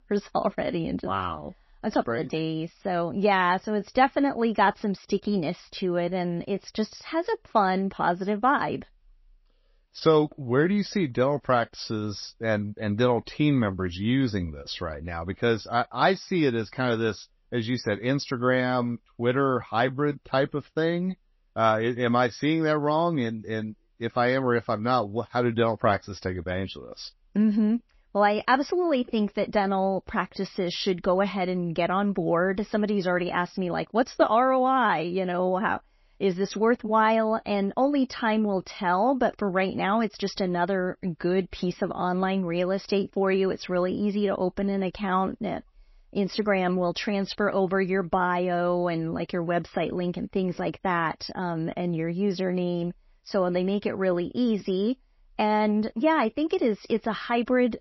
already. In just wow. That's a couple That's of days. So, yeah, so it's definitely got some stickiness to it and it's just has a fun, positive vibe. So, where do you see dental practices and, and dental team members using this right now? Because I, I see it as kind of this. As you said, Instagram, Twitter, hybrid type of thing. Uh, am I seeing that wrong? And and if I am, or if I'm not, how do dental practices take advantage of this? Mm-hmm. Well, I absolutely think that dental practices should go ahead and get on board. Somebody's already asked me, like, what's the ROI? You know, how is this worthwhile? And only time will tell. But for right now, it's just another good piece of online real estate for you. It's really easy to open an account and. It, Instagram will transfer over your bio and like your website link and things like that, um, and your username. So they make it really easy. And yeah, I think it is. It's a hybrid